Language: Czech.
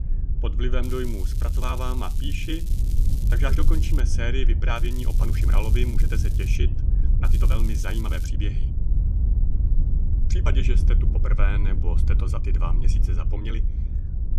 pod vlivem dojmů zpracovávám a píši. Takže až dokončíme sérii vyprávění o panu Šimralovi, můžete se těšit na tyto velmi zajímavé příběhy. V případě, že jste tu poprvé nebo jste to za ty dva měsíce zapomněli,